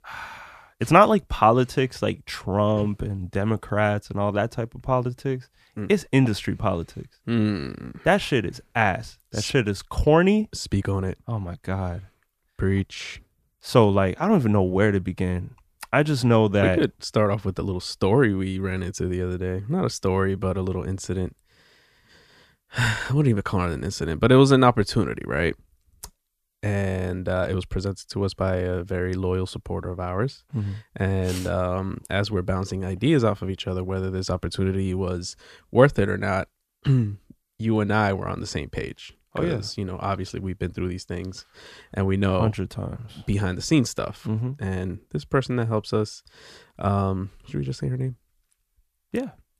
It's not like politics, like Trump and Democrats and all that type of politics. Mm. It's industry politics. Mm. Like, that shit is ass. That shit is corny. Speak on it. Oh my god. Preach. So, like, I don't even know where to begin. I just know that. We could start off with a little story we ran into the other day. Not a story, but a little incident. I wouldn't even call it an incident, but it was an opportunity, right? And uh, it was presented to us by a very loyal supporter of ours. Mm-hmm. And um, as we're bouncing ideas off of each other, whether this opportunity was worth it or not, you and I were on the same page. Oh yes, yeah. you know, obviously we've been through these things and we know a hundred times behind the scenes stuff mm-hmm. and this person that helps us um should we just say her name? Yeah.